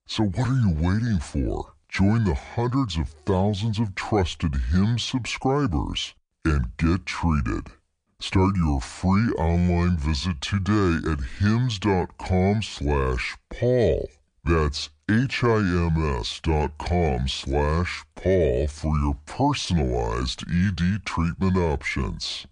So what are you waiting for? Join the hundreds of thousands of trusted Hims subscribers and get treated. Start your free online visit today at slash paul That's h slash m s.com/paul for your personalized ED treatment options.